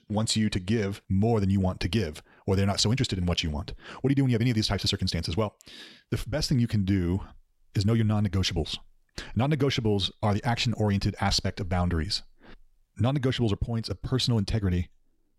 wants you to give more than you want to give. Or they're not so interested in what you want. What do you do when you have any of these types of circumstances? Well, the f- best thing you can do is know your non negotiables. Non negotiables are the action oriented aspect of boundaries. Non negotiables are points of personal integrity,